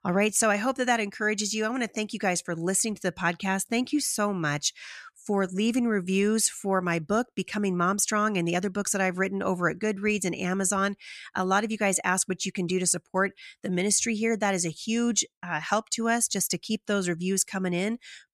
All right. So, I hope that that encourages you. I want to thank you guys for listening to the podcast. Thank you so much for leaving reviews for my book Becoming Mom Strong and the other books that I've written over at Goodreads and Amazon. A lot of you guys ask what you can do to support the ministry here. That is a huge uh, help to us just to keep those reviews coming in.